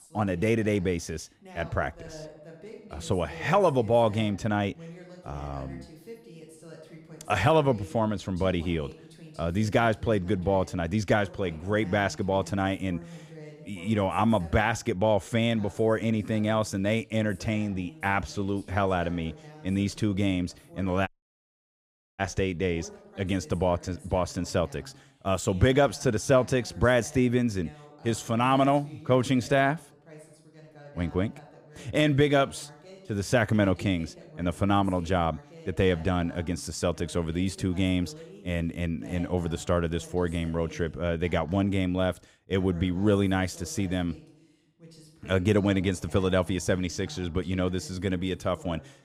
on a day to day basis at practice. Uh, so, a hell of a ball game tonight. Um, a hell of a performance from Buddy Heald. Uh, these guys played good ball tonight. These guys played great basketball tonight. And. You know, I'm a basketball fan before anything else, and they entertained the absolute hell out of me in these two games in the last eight days against the Boston Celtics. Uh, so big ups to the Celtics, Brad Stevens, and his phenomenal coaching staff. Wink, wink. And big ups to the Sacramento Kings and the phenomenal job that they have done against the Celtics over these two games and, and, and over the start of this four game road trip. Uh, they got one game left. It would be really nice to see them. Get a win against the Philadelphia 76ers. but you know this is going to be a tough one.